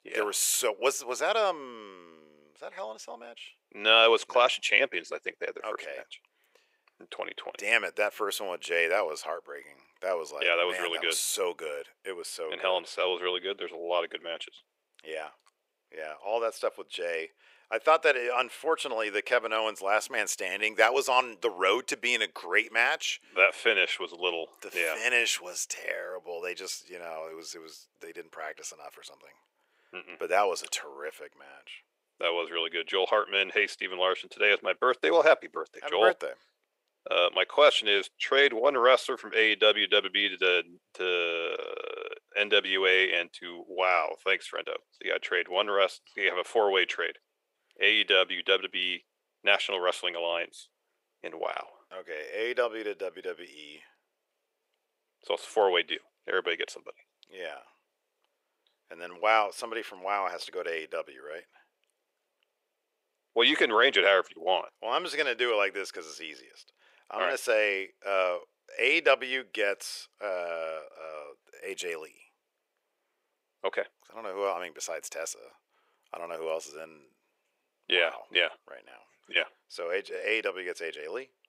There was so was was that um was that a Hell in a Cell match? No, it was Clash no. of Champions. I think they had their first okay. match in 2020 damn it that first one with jay that was heartbreaking that was like yeah that was man, really that good was so good it was so and and that was really good there's a lot of good matches yeah yeah all that stuff with jay i thought that it, unfortunately the kevin owens last man standing that was on the road to being a great match that finish was a little the yeah. finish was terrible they just you know it was it was they didn't practice enough or something Mm-mm. but that was a terrific match that was really good joel hartman hey steven larson today is my birthday well happy birthday happy joel. birthday uh, my question is: trade one wrestler from AEW, to the, to NWA and to WOW. Thanks, Friend. So you got to trade one wrestler. So you have a four-way trade: AEW, WWE, National Wrestling Alliance, and WOW. Okay. AEW to WWE. So it's a four-way deal. Everybody gets somebody. Yeah. And then, WOW, somebody from WOW has to go to AEW, right? Well, you can range it however you want. Well, I'm just going to do it like this because it's easiest. I'm going right. to say uh, AW gets uh, uh, AJ Lee. Okay. I don't know who else. I mean, besides Tessa, I don't know who else is in Yeah. WoW yeah. right now. Yeah. So AJ, AW gets AJ